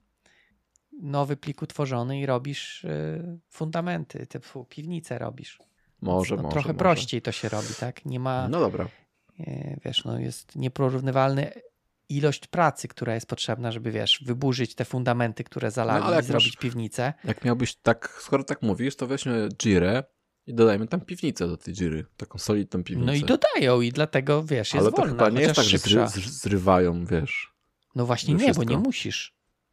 Nowy pliku tworzony i robisz fundamenty, typu piwnicę robisz. Może, no, może. Trochę może. prościej to się robi, tak? Nie ma... No dobra. Wiesz, no jest nieporównywalny ilość pracy, która jest potrzebna, żeby, wiesz, wyburzyć te fundamenty, które zalali, no i jak zrobić wiesz, piwnicę. Jak miałbyś tak, skoro tak mówisz, to weźmy jirę i dodajmy tam piwnicę do tej jiry, taką solidną piwnicę. No i dodają i dlatego, wiesz, ale jest to wolna. Ale to chyba nie jest tak, zry, zrywają, wiesz. No właśnie nie, wszystko. bo nie musisz.